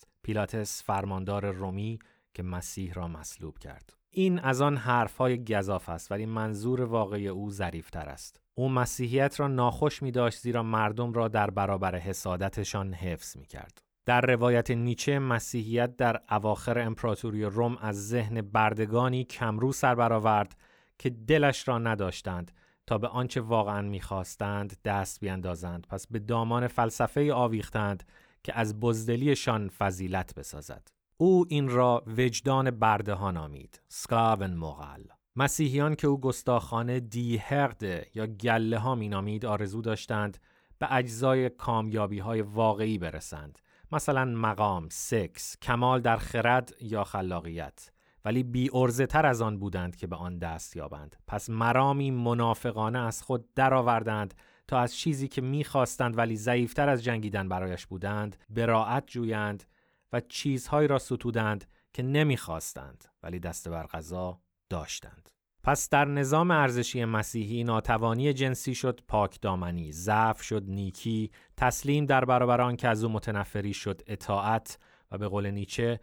پیلاتس فرماندار رومی که مسیح را مصلوب کرد. این از آن حرف های گذاف است ولی منظور واقعی او ظریفتر است. او مسیحیت را ناخوش می داشت زیرا مردم را در برابر حسادتشان حفظ می کرد. در روایت نیچه مسیحیت در اواخر امپراتوری روم از ذهن بردگانی کمرو سر برآورد که دلش را نداشتند تا به آنچه واقعا میخواستند دست بیندازند پس به دامان فلسفه آویختند که از بزدلیشان فضیلت بسازد او این را وجدان برده ها نامید سکاون مغل مسیحیان که او گستاخانه دیهرده یا گله ها می نامید آرزو داشتند به اجزای کامیابی های واقعی برسند مثلا مقام، سکس، کمال در خرد یا خلاقیت ولی بی ارزه تر از آن بودند که به آن دست یابند پس مرامی منافقانه از خود درآوردند تا از چیزی که می‌خواستند ولی ضعیفتر از جنگیدن برایش بودند براعت جویند و چیزهایی را ستودند که نمیخواستند ولی دست بر قضا داشتند پس در نظام ارزشی مسیحی ناتوانی جنسی شد پاک دامنی ضعف شد نیکی تسلیم در برابر آن که از او متنفری شد اطاعت و به قول نیچه